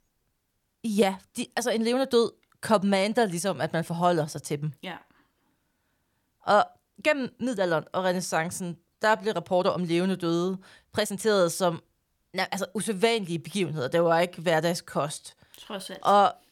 Ja, de, altså en levende død commander ligesom, at man forholder sig til dem. Ja. Og gennem middelalderen og renaissancen, der blev rapporter om levende døde præsenteret som altså, usædvanlige begivenheder. Det var ikke kost. Trods kost. Og